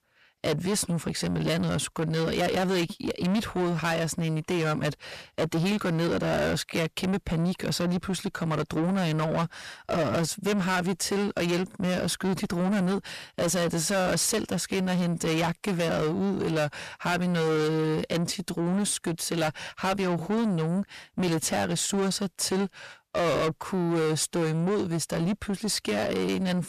at hvis nu for eksempel landet også går ned, og jeg, jeg ved ikke, i mit hoved har jeg sådan en idé om, at at det hele går ned, og der sker kæmpe panik, og så lige pludselig kommer der droner ind over. Og, og hvem har vi til at hjælpe med at skyde de droner ned? Altså er det så os selv, der skal ind og hente jagtgeværet ud, eller har vi noget antidroneskytt, eller har vi overhovedet nogen militære ressourcer til at, at kunne stå imod, hvis der lige pludselig sker en anden